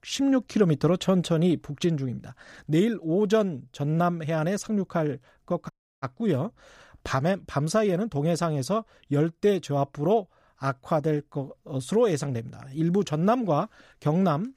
16km로 천천히 북진 중입니다. 내일 오전 전남 해안에 상륙할 것 같고요. 밤에 밤사이에는 동해상에서 열대저압부로 악화될 것으로 예상됩니다. 일부 전남과 경남,